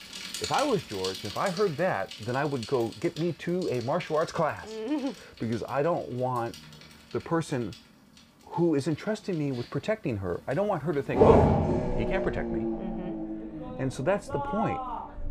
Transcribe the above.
if i was george if i heard that then i would go get me to a martial arts class because i don't want the person who is entrusting me with protecting her i don't want her to think oh he, he can't protect me hmm and so that's the point,